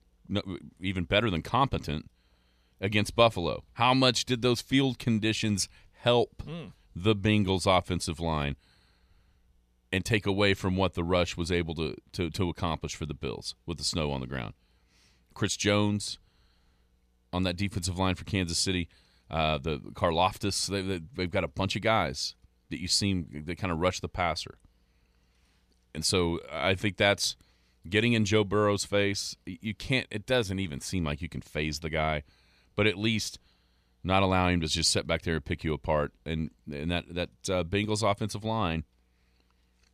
even better than competent against Buffalo? How much did those field conditions help mm. the Bengals' offensive line and take away from what the rush was able to, to to accomplish for the Bills with the snow on the ground? Chris Jones on that defensive line for Kansas City. Uh, the Carl they, they, they've got a bunch of guys that you seem they kind of rush the passer, and so I think that's getting in Joe Burrow's face. You can't; it doesn't even seem like you can phase the guy, but at least not allowing him to just sit back there and pick you apart. And and that that uh, Bengals offensive line,